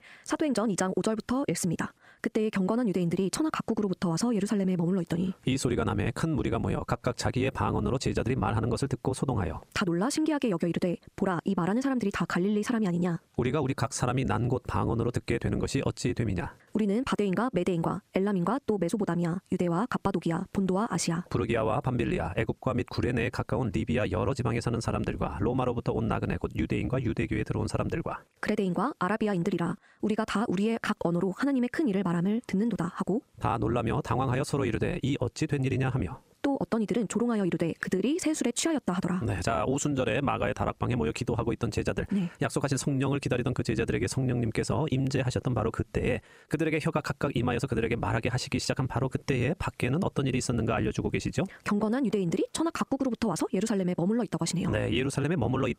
사도행전 2장 5절부터 읽습니다. 그때의 경건한 유대인들이 천하 각국으로부터 와서 예루살렘에 머물러 있더니 이 소리가 남에 큰 무리가 모여 각각 자기의 방언으로 제자들이 말하는 것을 듣고 소동하여 다 놀라 신기하게 여겨 이르되, 보라, 이 말하는 사람들이 다 갈릴리 사람이 아니냐? 우리가 우리 각 사람이 난곳 방언으로 듣게 되는 것이 어찌 됨이냐? 우리는 바대인과 메대인과 엘람인과 또 메소보담이야. 유대와 갑파독이야, 본도와 아시아, 부르기아와 밤빌리아, 에굽과 및 구레네에 가까운 리비아 여러 지방에 사는 사람들과 로마로부터 온 나그네 곧 유대인과 유대교에 들어온 사람들과 그레데인과 아라비아인들이라 우리가 다 우리의 각 언어로 하나님의 큰 일을 말함을 듣는도다 하고 다 놀라며 당황하여 서로 이르되 이 어찌 된 일이냐 하며 또 어떤 이들은 조롱하여 이르되 그들이 세 술에 취하였다 하더라 네자 오순절에 마가의 다락방에 모여 기도하고 있던 제자들 네. 약속하신 성령을 기다리던 그 제자들에게 성령님께서 임재하셨던 바로 그때에 그들에게 혀가 각각 임하여서 그들에게 말하게 하시기 시작한 바로 그때에 밖에는 어떤 일이 있었는가 알려주고 계시죠? 경건한 유대인들이 천하 각국으로부터 와서 예루살렘에 머물러 있다고 하시네요. 네, 예루살렘에 머물러